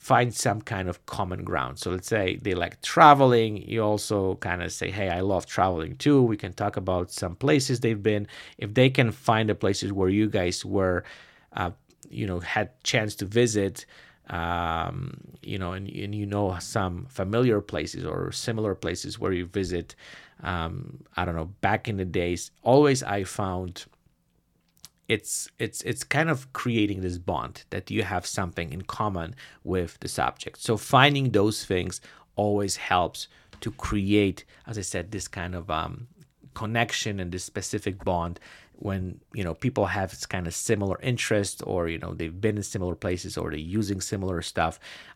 find some kind of common ground. So let's say they like traveling. You also kind of say, Hey, I love traveling too. We can talk about some places they've been. If they can find the places where you guys were, uh, you know, had chance to visit. Um, you know, and and you know some familiar places or similar places where you visit. Um, I don't know. Back in the days, always I found it's it's it's kind of creating this bond that you have something in common with the subject. So finding those things always helps to create, as I said, this kind of um, connection and this specific bond when you know people have kind of similar interests or you know they've been in similar places or they're using similar stuff,